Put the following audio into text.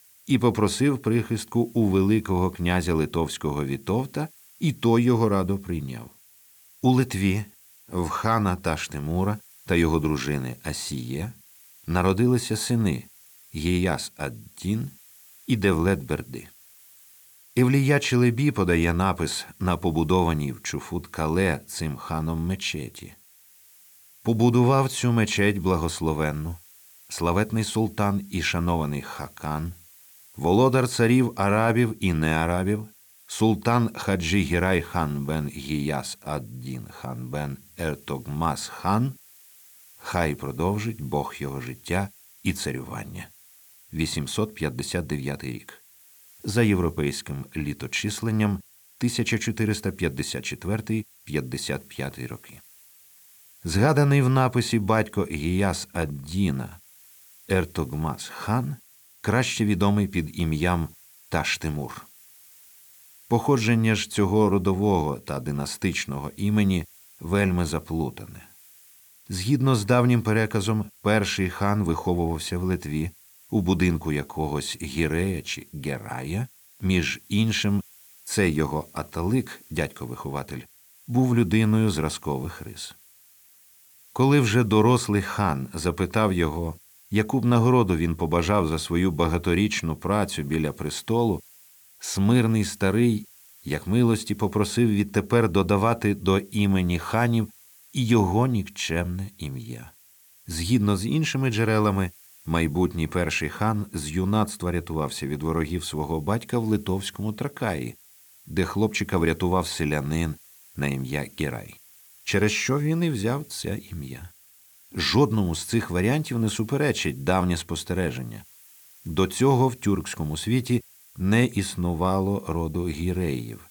і попросив прихистку у великого князя литовського Вітовта, і той його радо прийняв у Литві. В хана Таштимура та його дружини Асіє народилися сини Єяс Аддін і Девлет Берди. І Челебі подає напис на побудованій в Чуфут-Кале цим ханом мечеті: Побудував цю мечеть благословенну, славетний султан і шанований хакан, володар царів арабів і неарабів. Султан Хаджігірай хан бен Гіяс Аддін хан бен Ертогмаз хан Хай продовжить Бог його життя і царювання. 859 рік За європейським літочисленням 1454-55 роки. Згаданий в написі Батько Гіяс Аддіна Ертогмаз хан краще відомий під ім'ям Таштимур. Походження ж цього родового та династичного імені вельми заплутане. Згідно з давнім переказом, перший хан виховувався в Литві у будинку якогось гірея чи Герая. між іншим, цей його Аталик, дядько вихователь, був людиною зразкових рис. Коли вже дорослий хан запитав його, яку б нагороду він побажав за свою багаторічну працю біля престолу. Смирний старий як милості попросив відтепер додавати до імені ханів і його нікчемне ім'я. Згідно з іншими джерелами, майбутній перший хан з юнацтва рятувався від ворогів свого батька в Литовському Тракаї, де хлопчика врятував селянин на ім'я Гірай, через що він і взяв це ім'я. Жодному з цих варіантів не суперечить давнє спостереження. До цього в тюркському світі. Не існувало роду гіреїв